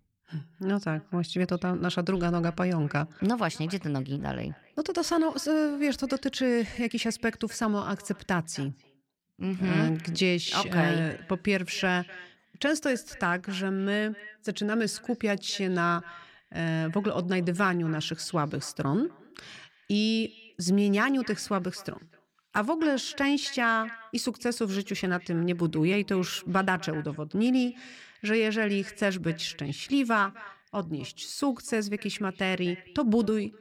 No tak, właściwie to ta nasza druga noga pająka. No właśnie, gdzie te nogi dalej? No to to samo, y, wiesz, to dotyczy jakichś aspektów samoakceptacji. Mhm. Y, gdzieś okay. y, po pierwsze. Często jest tak, że my zaczynamy skupiać się na w ogóle odnajdywaniu naszych słabych stron i zmienianiu tych słabych stron. A w ogóle szczęścia i sukcesu w życiu się na tym nie buduje. I to już badacze udowodnili, że jeżeli chcesz być szczęśliwa. Odnieść sukces w jakiejś materii, to buduj